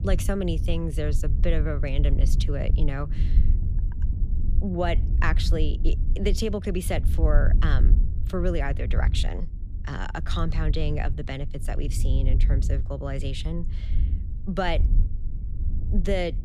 like so many things there's a bit of a randomness to it you know what actually the table could be set for um, for really either direction uh, a compounding of the benefits that we've seen in terms of globalization but the